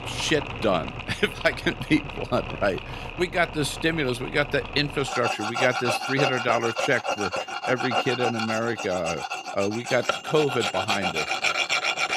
Shit done. If I can be blunt, right? We got the stimulus. We got the infrastructure. We got this three hundred dollar check for every kid in America. Uh, we got COVID behind us.